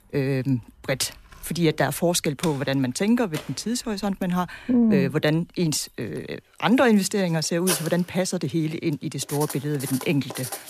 bredt. Fordi at der er forskel på, hvordan man tænker, hvilken tidshorisont man har, mm. øh, hvordan ens øh, andre investeringer ser ud, så hvordan passer det hele ind i det store billede ved den enkelte